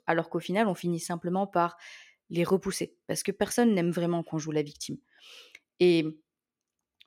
alors qu'au final, on finit simplement par les repousser, parce que personne n'aime vraiment qu'on joue la victime. Et